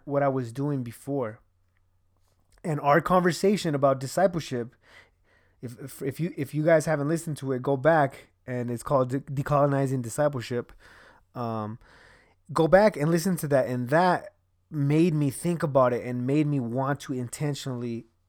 what i was doing before and our conversation about discipleship, if, if if you if you guys haven't listened to it, go back and it's called De- decolonizing discipleship. Um, go back and listen to that, and that made me think about it, and made me want to intentionally